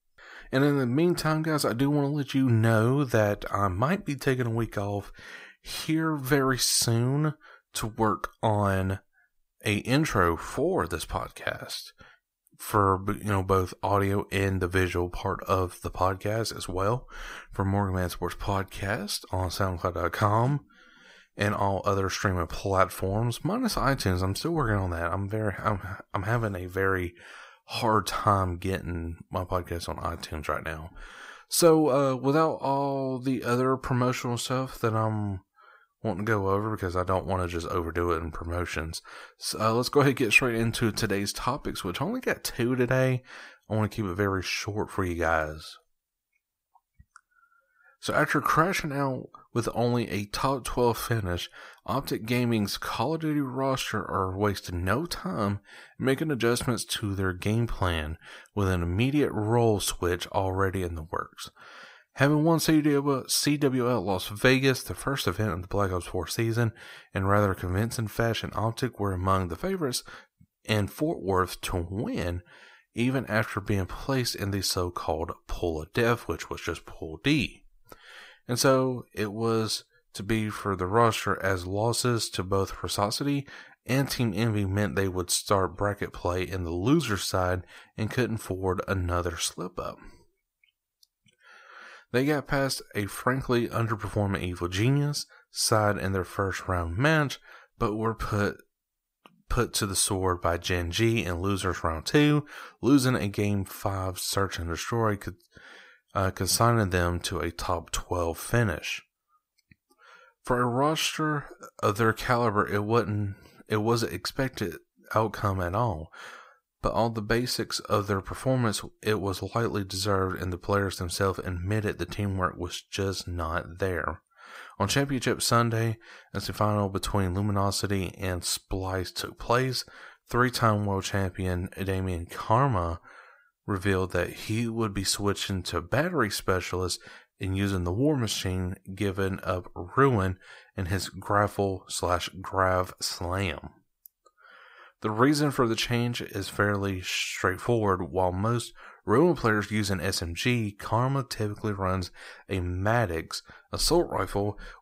and in the meantime guys, I do want to let you know that I might be taking a week off here very soon to work on a intro for this podcast for you know both audio and the visual part of the podcast as well for Morgan Man Sports podcast on soundcloud.com and all other streaming platforms minus iTunes I'm still working on that. I'm very I'm, I'm having a very Hard time getting my podcast on iTunes right now, so uh without all the other promotional stuff that I'm wanting to go over because I don't want to just overdo it in promotions, so uh, let's go ahead and get straight into today's topics, which I only got two today. I want to keep it very short for you guys so after crashing out. With only a top 12 finish, Optic Gaming's Call of Duty roster are wasting no time making adjustments to their game plan with an immediate role switch already in the works. Having won CWL at Las Vegas, the first event of the Black Ops 4 season, and rather convincing fashion, Optic were among the favorites in Fort Worth to win, even after being placed in the so called Pull of Death, which was just Pull D and so it was to be for the roster as losses to both prosocity and team envy meant they would start bracket play in the loser's side and couldn't afford another slip-up they got past a frankly underperforming evil genius side in their first round match but were put put to the sword by gen g in losers round two losing a game five search and destroy could uh, Consigned them to a top 12 finish. For a roster of their caliber, it wasn't it was an expected outcome at all. But all the basics of their performance, it was lightly deserved. And the players themselves admitted the teamwork was just not there. On championship Sunday, as the final between Luminosity and Splice took place, three-time world champion Damian Karma. Revealed that he would be switching to battery specialist and using the war machine, given up ruin in his gravel slash grav slam. The reason for the change is fairly straightforward. While most ruin players use an SMG, Karma typically runs a Maddox assault rifle,